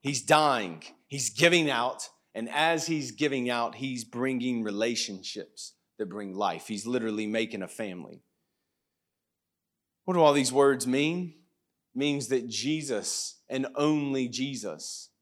he's dying, he's giving out, and as he's giving out, he's bringing relationships. That bring life. He's literally making a family. What do all these words mean? It means that Jesus and only Jesus